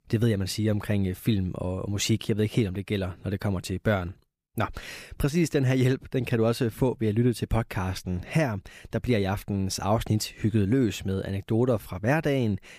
Det ved jeg, man siger omkring film og musik. Jeg ved ikke helt, om det gælder, når det kommer til børn. Nå, præcis den her hjælp, den kan du også få ved at lytte til podcasten her. Der bliver i aftenens afsnit hygget løs med anekdoter fra hverdagen,